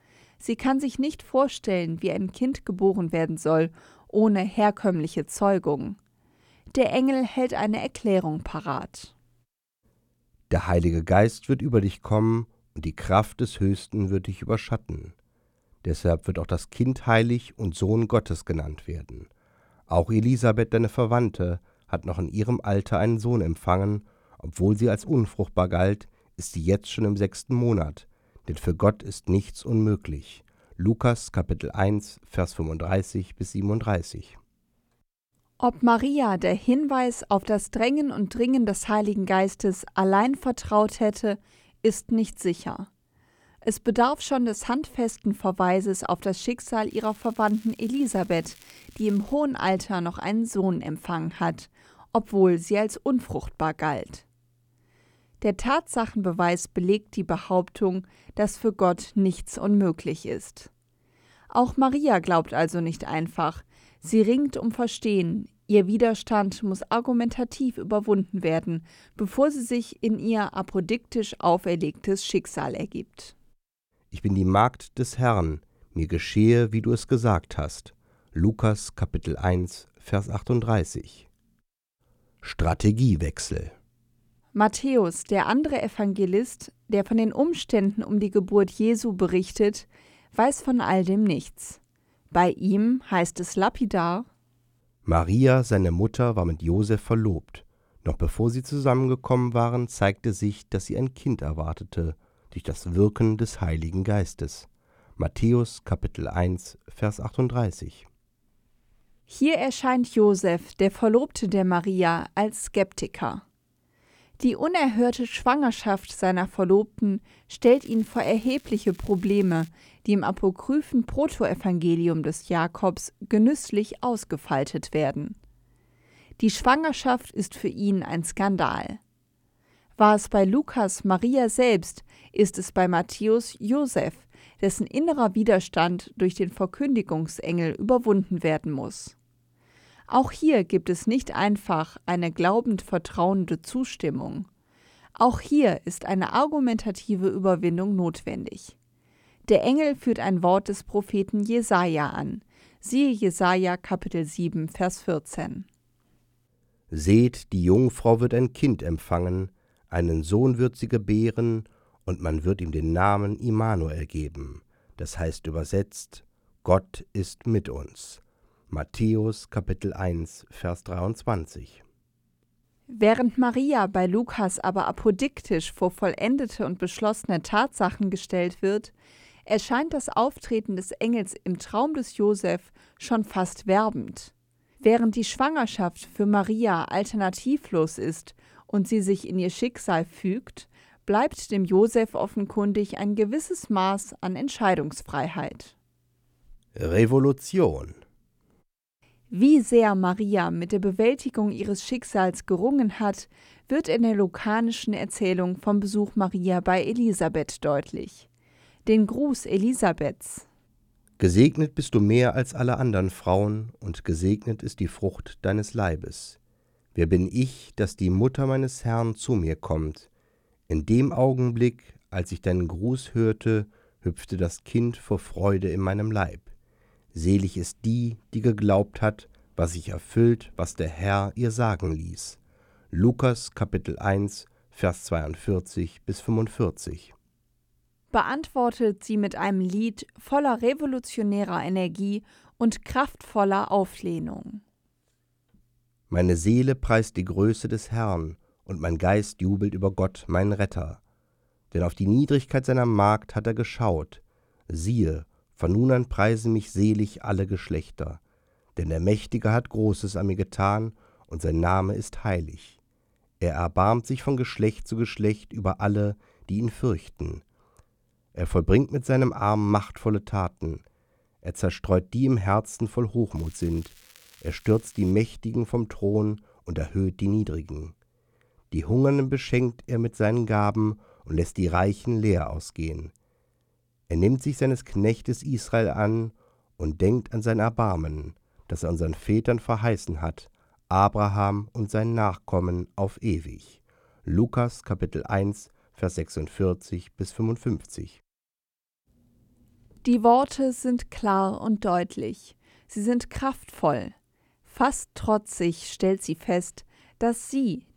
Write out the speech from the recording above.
Sie kann sich nicht vorstellen, wie ein Kind geboren werden soll, ohne herkömmliche Zeugung. Der Engel hält eine Erklärung parat. Der Heilige Geist wird über dich kommen. Und die Kraft des Höchsten wird dich überschatten. Deshalb wird auch das Kind heilig und Sohn Gottes genannt werden. Auch Elisabeth, deine Verwandte, hat noch in ihrem Alter einen Sohn empfangen, obwohl sie als unfruchtbar galt, ist sie jetzt schon im sechsten Monat, denn für Gott ist nichts unmöglich. Lukas Kapitel 1, Vers 35 bis 37 Ob Maria der Hinweis auf das Drängen und Dringen des Heiligen Geistes allein vertraut hätte, ist nicht sicher. Es bedarf schon des handfesten Verweises auf das Schicksal ihrer Verwandten Elisabeth, die im hohen Alter noch einen Sohn empfangen hat, obwohl sie als unfruchtbar galt. Der Tatsachenbeweis belegt die Behauptung, dass für Gott nichts unmöglich ist. Auch Maria glaubt also nicht einfach, sie ringt um Verstehen. Ihr Widerstand muss argumentativ überwunden werden, bevor sie sich in ihr apodiktisch auferlegtes Schicksal ergibt. Ich bin die Magd des Herrn, mir geschehe, wie du es gesagt hast. Lukas Kapitel 1, Vers 38 Strategiewechsel. Matthäus, der andere Evangelist, der von den Umständen um die Geburt Jesu berichtet, weiß von all dem nichts. Bei ihm heißt es Lapidar. Maria, seine Mutter, war mit Josef verlobt. Noch bevor sie zusammengekommen waren, zeigte sich, dass sie ein Kind erwartete, durch das Wirken des Heiligen Geistes. Matthäus Kapitel 1 Vers 38. Hier erscheint Josef, der Verlobte der Maria, als Skeptiker. Die unerhörte Schwangerschaft seiner Verlobten stellt ihn vor erhebliche Probleme, die im apokryphen Protoevangelium des Jakobs genüsslich ausgefaltet werden. Die Schwangerschaft ist für ihn ein Skandal. War es bei Lukas Maria selbst, ist es bei Matthäus Josef, dessen innerer Widerstand durch den Verkündigungsengel überwunden werden muss. Auch hier gibt es nicht einfach eine glaubend vertrauende Zustimmung. Auch hier ist eine argumentative Überwindung notwendig. Der Engel führt ein Wort des Propheten Jesaja an. Siehe Jesaja Kapitel 7, Vers 14. Seht, die Jungfrau wird ein Kind empfangen, einen Sohn wird sie gebären und man wird ihm den Namen Immanuel geben. Das heißt übersetzt: Gott ist mit uns. Matthäus Kapitel 1, Vers 23 Während Maria bei Lukas aber apodiktisch vor vollendete und beschlossene Tatsachen gestellt wird, erscheint das Auftreten des Engels im Traum des Josef schon fast werbend. Während die Schwangerschaft für Maria alternativlos ist und sie sich in ihr Schicksal fügt, bleibt dem Josef offenkundig ein gewisses Maß an Entscheidungsfreiheit. Revolution wie sehr Maria mit der Bewältigung ihres Schicksals gerungen hat, wird in der lokanischen Erzählung vom Besuch Maria bei Elisabeth deutlich. Den Gruß Elisabeths. Gesegnet bist du mehr als alle anderen Frauen, und gesegnet ist die Frucht deines Leibes. Wer bin ich, dass die Mutter meines Herrn zu mir kommt? In dem Augenblick, als ich deinen Gruß hörte, hüpfte das Kind vor Freude in meinem Leib. Selig ist die, die geglaubt hat, was sich erfüllt, was der Herr ihr sagen ließ. Lukas Kapitel 1 Vers 42 bis 45 beantwortet sie mit einem Lied voller revolutionärer Energie und kraftvoller Auflehnung. Meine Seele preist die Größe des Herrn und mein Geist jubelt über Gott, meinen Retter, denn auf die Niedrigkeit seiner Magd hat er geschaut. Siehe. Von nun an preisen mich selig alle Geschlechter, denn der Mächtige hat Großes an mir getan, und sein Name ist heilig. Er erbarmt sich von Geschlecht zu Geschlecht über alle, die ihn fürchten. Er vollbringt mit seinem Arm machtvolle Taten. Er zerstreut die, die im Herzen voll Hochmut sind. Er stürzt die Mächtigen vom Thron und erhöht die Niedrigen. Die Hungernden beschenkt er mit seinen Gaben und lässt die Reichen leer ausgehen. Er nimmt sich seines Knechtes Israel an und denkt an sein Erbarmen, das er unseren Vätern verheißen hat, Abraham und sein Nachkommen auf ewig. Lukas Kapitel 1, Vers 46 bis 55. Die Worte sind klar und deutlich, sie sind kraftvoll. Fast trotzig stellt sie fest, dass sie,